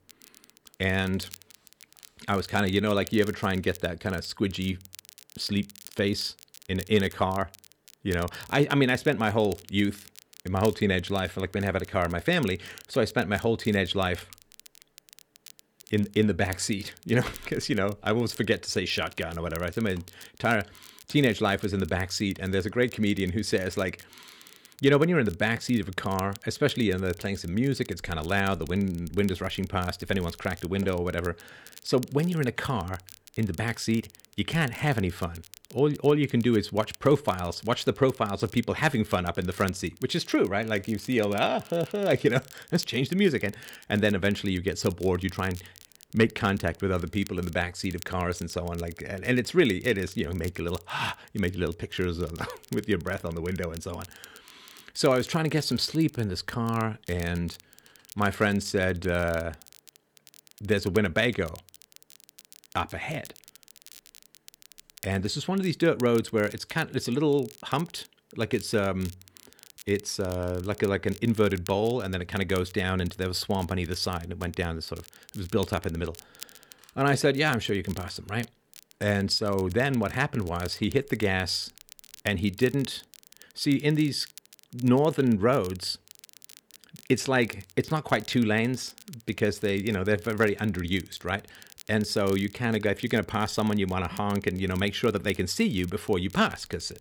And I was kind of, you know, like you ever try and get that kind of squidgy sleep face? In, in a car you know I, I mean i spent my whole youth in my whole teenage life like when i had a car in my family so i spent my whole teenage life in, in the back seat you know because you know i always forget to say shotgun or whatever i so said my entire teenage life was in the back seat and there's a great comedian who says like you know when you're in the back seat of a car especially and you know, they're playing some music it's kind of loud the wind wind is rushing past if anyone's cracked a window or whatever so when you're in a car in the back seat you can't have any fun all, all you can do is watch profiles, watch the profiles of people having fun up in the front seat, which is true, right? Like you see all the, like you know, let's change the music and, and, then eventually you get so bored you try and make contact with other people in the back seat of cars and so on. Like and, and it's really it is you know make a little you make little pictures of, with your breath on the window and so on. So I was trying to get some sleep in this car, and my friend said, uh, "There's a Winnebago up ahead." And this is one of these dirt roads where it's kind of, it's a little humped, like it's um, it's uh like like an inverted bowl, and then it kind of goes down into there was swamp on either side, and it went down. This sort of it was built up in the middle, and I said, "Yeah, I'm sure you can pass them, right?" And so then what happened was he hit the gas, and he didn't see in these northern roads. It's like it's not quite two lanes because they you know they're very underused, right? And so you kind of go if you're going to pass someone, you want to honk and you know make sure that they can see you before you pass, because